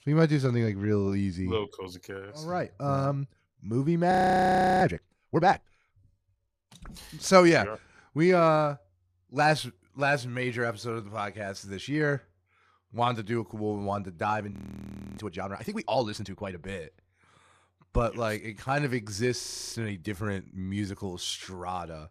we might do something like real easy a little cozy cast all right um yeah. movie magic we're back so yeah, yeah we uh last last major episode of the podcast this year wanted to do a cool well, wanted to dive into a genre i think we all listen to quite a bit but yes. like it kind of exists in a different musical strata